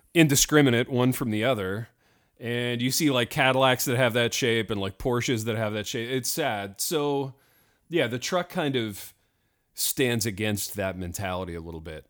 indiscriminate one from the other. And you see like Cadillacs that have that shape and like Porsches that have that shape. It's sad. So yeah, the truck kind of stands against that mentality a little bit.